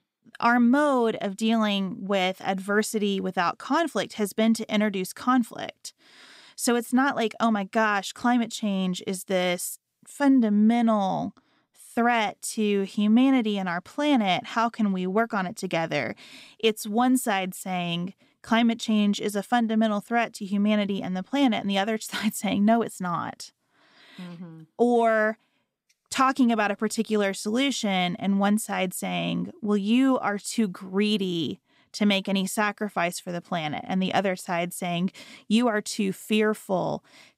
Our mode of dealing with adversity without conflict has been to introduce conflict. So, it's not like, oh my gosh, climate change is this fundamental threat to humanity and our planet. How can we work on it together? It's one side saying climate change is a fundamental threat to humanity and the planet, and the other side saying, no, it's not. Mm-hmm. Or talking about a particular solution, and one side saying, well, you are too greedy. To make any sacrifice for the planet, and the other side saying, You are too fearful